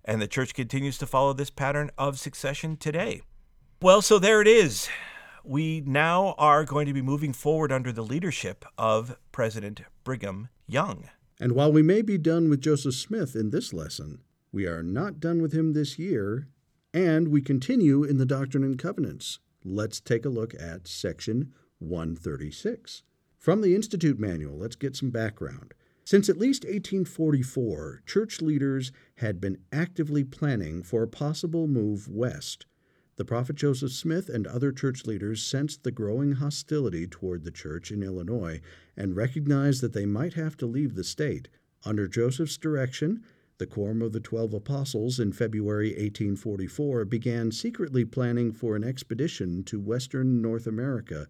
And the church continues to follow this pattern of succession today. Well, so there it is. We now are going to be moving forward under the leadership of President Brigham Young. And while we may be done with Joseph Smith in this lesson, we are not done with him this year, and we continue in the Doctrine and Covenants. Let's take a look at section 136. From the Institute Manual, let's get some background. Since at least 1844, church leaders had been actively planning for a possible move west. The Prophet Joseph Smith and other church leaders sensed the growing hostility toward the church in Illinois and recognized that they might have to leave the state. Under Joseph's direction, the Quorum of the Twelve Apostles in February 1844 began secretly planning for an expedition to Western North America